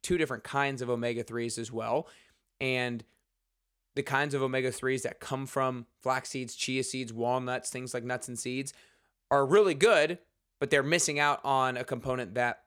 two different kinds of omega-3s as well and the kinds of omega-3s that come from flax seeds chia seeds walnuts things like nuts and seeds are really good but they're missing out on a component that